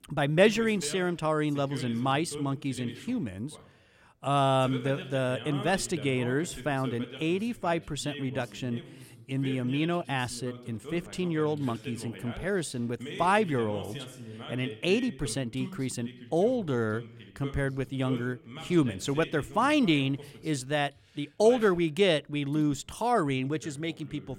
By measuring serum taurine levels in mice, monkeys, and humans. Um, the the investigators found an 85 percent reduction in the amino acid in 15 year old monkeys in comparison with five year olds, and an 80 percent decrease in older compared with younger humans. So what they're finding is that the older we get, we lose taurine, which is making people